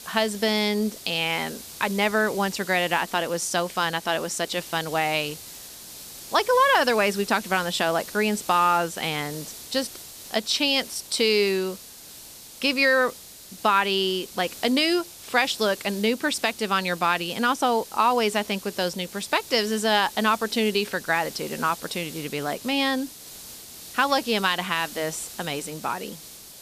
husband and I never once regretted it. I thought it was so fun. I thought it was such a fun way, like a lot of other ways we've talked about on the show, like Korean spas and just a chance to give your. Body, like a new fresh look, a new perspective on your body. And also, always, I think, with those new perspectives is a, an opportunity for gratitude, an opportunity to be like, man, how lucky am I to have this amazing body?